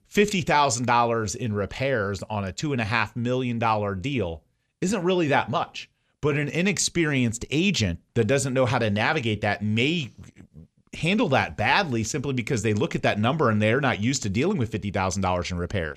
$50,000 in repairs on a $2.5 million deal isn't really that much. But an inexperienced agent that doesn't know how to navigate that may handle that badly simply because they look at that number and they're not used to dealing with $50,000 in repairs.